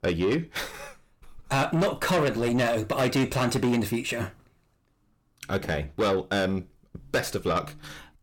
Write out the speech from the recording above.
Are you? Uh, not currently, no, but I do plan to be in the future. Okay, well, um, best of luck.